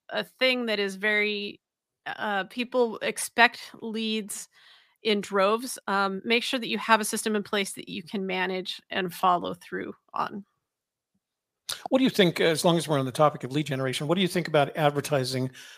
a thing that is very uh, people expect leads in droves. Um, make sure that you have a system in place that you can manage and follow through on. What do you think as long as we're on the topic of lead generation, what do you think about advertising